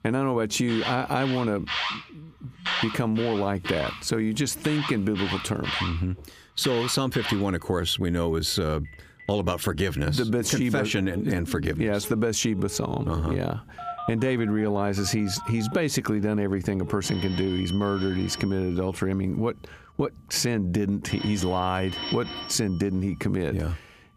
and I don't know about you, I, I want to become more like that. So you just think in biblical terms. Mm-hmm. So Psalm 51, of course, we know is uh, all about forgiveness. The confession and, and forgiveness. Yes, the Bathsheba Psalm. Uh-huh. Yeah. And David realizes he's he's basically done everything a person can do. He's murdered. He's committed adultery. I mean, what what sin didn't he? He's lied. What sin didn't he commit? Yeah.